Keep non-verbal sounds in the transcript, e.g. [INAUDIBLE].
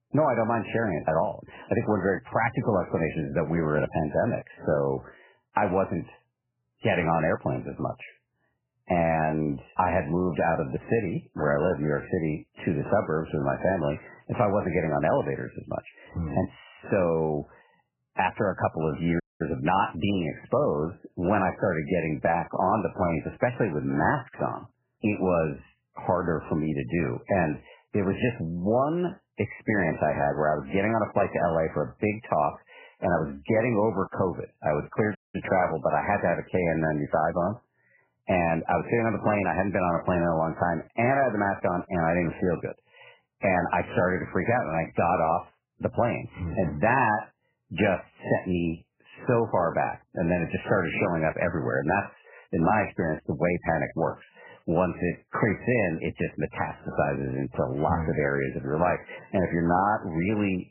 No, I don't mind sharing it at all. I think one very practical explanation is that we were in a pandemic. So I wasn't getting on airplanes as much. And I had moved out of the city where I live, New York City, to the suburbs with my family. And so I wasn't getting on elevators as much. Hmm. And so. After a couple of years of not being exposed, when I started getting back onto planes, especially with masks on, it was harder for me to do. And it was just one experience I had where I was getting on a flight to LA for a big talk and I was getting over COVID. I was cleared to travel, but I had to have a KN95 on. And I was sitting on the plane. I hadn't been on a plane in a long time and I had the mask on and I didn't feel good. And I started to freak out and I got off the plane. [LAUGHS] and that just set me so far back and then it just started showing up everywhere and that's in my experience the way panic works once it creeps in it just metastasizes into lots mm-hmm. of areas of your life and if you're not really